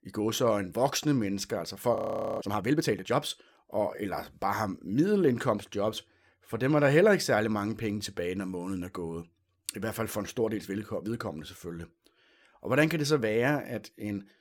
i går så en voksne mennesker, altså folk, som har velbetalte jobs, og, eller bare har middelindkomstjobs, for dem er der heller ikke særlig mange penge tilbage, når måneden er gået. I hvert fald for en stor del vedkommende selvfølgelig. Og hvordan kan det så være, at en